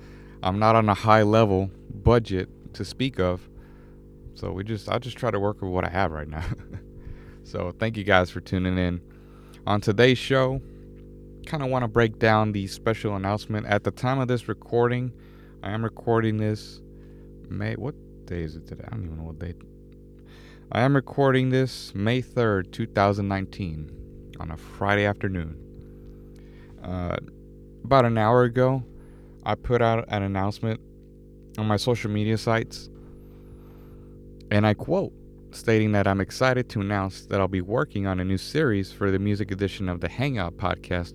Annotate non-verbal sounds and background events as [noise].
i'm not on a high level budget to speak of so we just i'll just try to work with what i have right now [laughs] so thank you guys for tuning in on today's show kind of want to break down the special announcement at the time of this recording i am recording this may what day is it today i don't even know what day i am recording this may 3rd 2019 on a friday afternoon uh, about an hour ago i put out an announcement on my social media sites and i quote Stating that I'm excited to announce that I'll be working on a new series for the music edition of the Hangout podcast